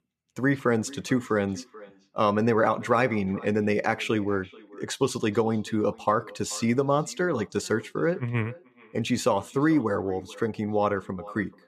three friends to two friends, um, and they were out driving, and then they actually were explicitly going to a park to see the monster, like to search for it, mm-hmm. and she saw three werewolves drinking water from a creek.